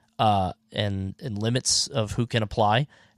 uh, and and limits of who can apply,